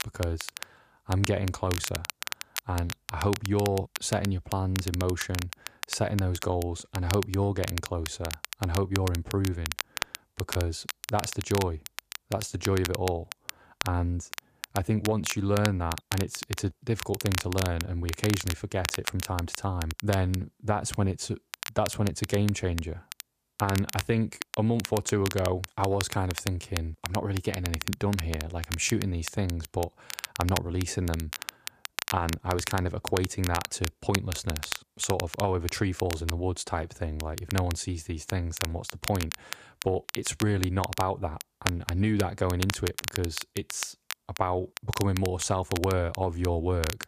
because I'm getting closer and I hope you're setting your plans in motion setting those goals and I hope you're getting closer and I hope you're improving because that's the joy that's the joy of it all and I think once you learn that and it's it's a difficult thing to learn and we occasionally forget it from time to time then that's when it's that's when it's a game changer and I think a month or two ago I was kind of thinking I'm not really getting anything done here like I'm shooting these things but I'm not releasing them and I was kind of equating that to pointlessness sort of oh if a tree falls in the woods type thing like if no one sees these things then what's the point but it's really not about that and I knew that going into it because it's about becoming more self-aware of your work